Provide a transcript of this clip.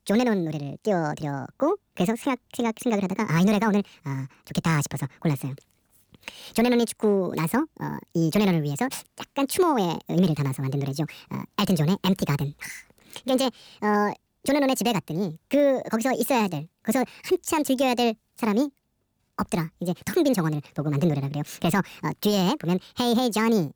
존애논 노래를 띄워드렸고 그래서 생각 생각 생각을 하다가 아이 노래가 오늘 아, 좋겠다 싶어서 골랐어요 존애논이 죽고 나서 어, 이 존애논을 위해서 약간 추모의 의미를 담아서 만든 노래죠 엘튼 존의 엠티 가든. 그러니까 이제 어, 존애논의 집에 갔더니 그 거기서 있어야 될 거서 기 한참 즐겨야 될 사람이 없더라. 이제 텅빈 정원을 보고 만든 노래라 그래요. 그래서 어, 뒤에 보면 Hey Hey Johnny